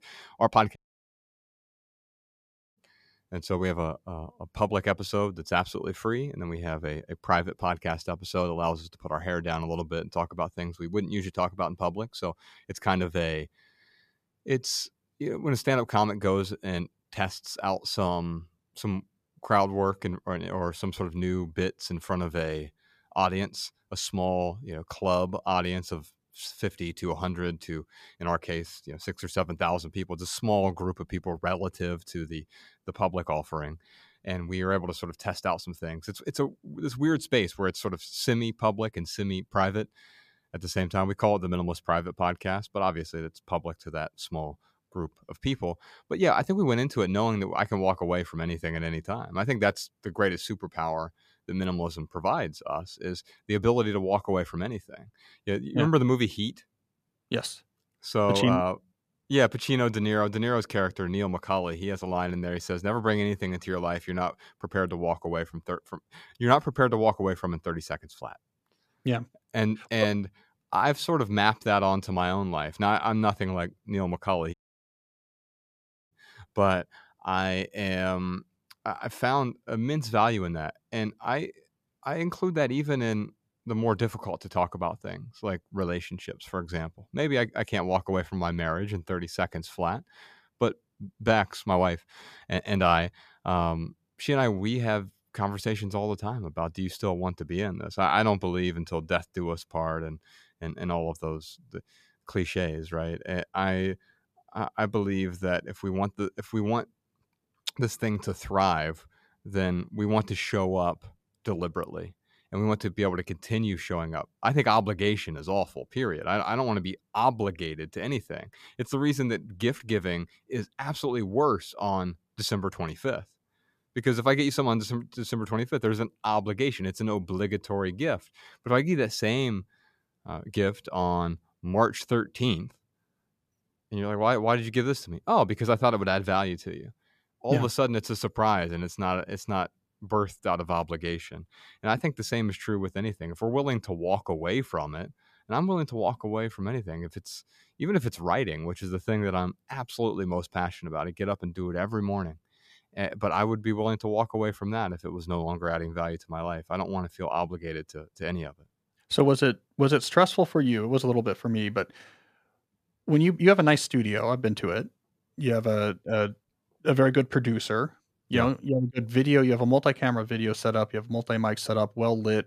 our podcast And so we have a, a, a public episode that's absolutely free. And then we have a, a private podcast episode that allows us to put our hair down a little bit and talk about things we wouldn't usually talk about in public. So it's kind of a, it's you know, when a stand up comic goes and tests out some, some crowd work and or, or some sort of new bits in front of a audience, a small, you know, club audience of, Fifty to hundred to, in our case, you know, six or seven thousand people. It's a small group of people relative to the the public offering, and we are able to sort of test out some things. It's it's a this weird space where it's sort of semi public and semi private at the same time. We call it the minimalist private podcast, but obviously it's public to that small group of people. But yeah, I think we went into it knowing that I can walk away from anything at any time. I think that's the greatest superpower. The minimalism provides us is the ability to walk away from anything. You, you yeah, Remember the movie Heat? Yes. So, Pacino. Uh, yeah, Pacino, De Niro, De Niro's character Neil McCauley. He has a line in there. He says, "Never bring anything into your life. You're not prepared to walk away from. Thir- from- You're not prepared to walk away from in thirty seconds flat." Yeah. And and well, I've sort of mapped that onto my own life. Now I'm nothing like Neil McCauley. He's but I am i found immense value in that and i I include that even in the more difficult to talk about things like relationships for example maybe i, I can't walk away from my marriage in 30 seconds flat but backs my wife and, and i um, she and i we have conversations all the time about do you still want to be in this i, I don't believe until death do us part and, and, and all of those the cliches right i i believe that if we want the if we want this thing to thrive, then we want to show up deliberately and we want to be able to continue showing up. I think obligation is awful, period. I, I don't want to be obligated to anything. It's the reason that gift giving is absolutely worse on December 25th. Because if I get you something on December, December 25th, there's an obligation, it's an obligatory gift. But if I give you that same uh, gift on March 13th, and you're like, why, why did you give this to me? Oh, because I thought it would add value to you. All yeah. of a sudden it's a surprise and it's not, it's not birthed out of obligation. And I think the same is true with anything. If we're willing to walk away from it and I'm willing to walk away from anything, if it's, even if it's writing, which is the thing that I'm absolutely most passionate about I get up and do it every morning. Uh, but I would be willing to walk away from that if it was no longer adding value to my life. I don't want to feel obligated to, to any of it. So was it, was it stressful for you? It was a little bit for me, but when you, you have a nice studio, I've been to it. You have a, a. A very good producer. You know, you have a good video. You have a multi-camera video setup. You have multi-mic up, Well-lit